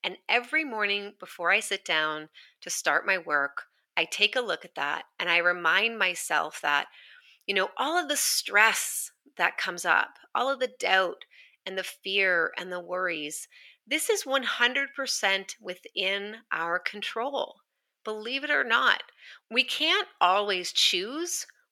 And every morning before I sit down to start my work, I take a look at that and I remind myself that, you know, all of the stress that comes up, all of the doubt and the fear and the worries, this is 100% within our control. Believe it or not. We can't always choose